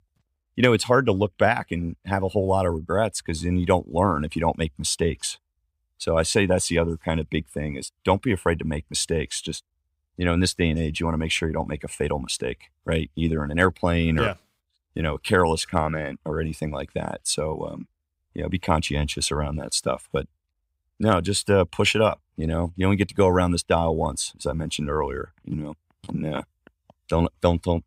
you know it's hard to look back and have a whole lot of regrets because then you don't learn if you don't make mistakes so i say that's the other kind of big thing is don't be afraid to make mistakes just you know in this day and age you want to make sure you don't make a fatal mistake right either in an airplane yeah. or you know a careless comment or anything like that so um you know be conscientious around that stuff but no just uh push it up you know you only get to go around this dial once as i mentioned earlier you know no uh, don't don't don't